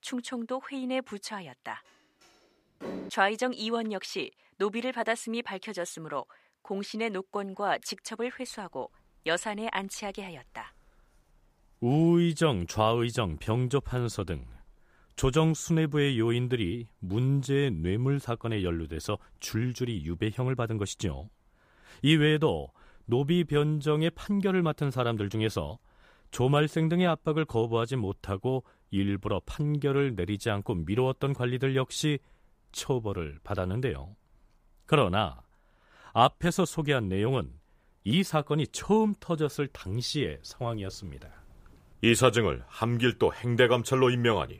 충청도 회인에 부처하였다. 좌의정 이원 역시 노비를 받았음이 밝혀졌으므로 공신의 노권과 직첩을 회수하고 여산에 안치하게 하였다. 우의정, 좌의정, 병접판서등 조정 수뇌부의 요인들이 문제의 뇌물 사건에 연루돼서 줄줄이 유배형을 받은 것이지요. 이 외에도 노비 변정의 판결을 맡은 사람들 중에서 조말생 등의 압박을 거부하지 못하고 일부러 판결을 내리지 않고 미루었던 관리들 역시 처벌을 받았는데요. 그러나 앞에서 소개한 내용은 이 사건이 처음 터졌을 당시의 상황이었습니다. 이사증을 함길도 행대감찰로 임명하니